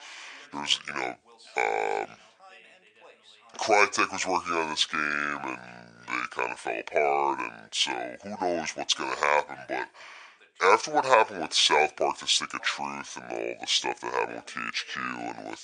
there's, you know, um, Crytek was working on this game and they kind of fell apart. And so who knows what's going to happen. But after what happened with South Park, the stick of truth, and all the stuff that happened with THQ and